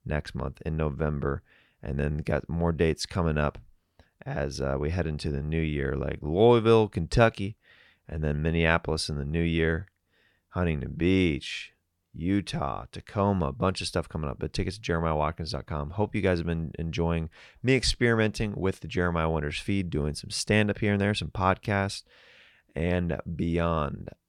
next month in November. And then got more dates coming up as uh, we head into the new year, like Louisville, Kentucky, and then Minneapolis in the new year. Huntington Beach, Utah, Tacoma, a bunch of stuff coming up. But tickets to Hope you guys have been enjoying me experimenting with the Jeremiah Wonders feed, doing some stand up here and there, some podcasts and beyond.